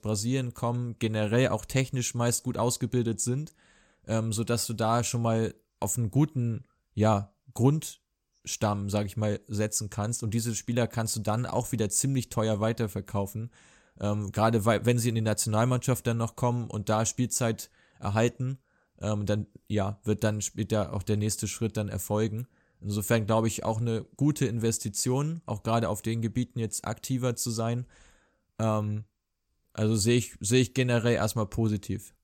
Brasilien kommen, generell auch technisch meist gut ausgebildet sind, ähm, so dass du da schon mal auf einen guten, ja, Grundstamm, sag ich mal, setzen kannst. Und diese Spieler kannst du dann auch wieder ziemlich teuer weiterverkaufen. Ähm, gerade wenn sie in die Nationalmannschaft dann noch kommen und da Spielzeit erhalten, ähm, dann, ja, wird dann später auch der nächste Schritt dann erfolgen. Insofern glaube ich auch eine gute Investition, auch gerade auf den Gebieten jetzt aktiver zu sein. Also sehe ich sehe ich generell erstmal positiv.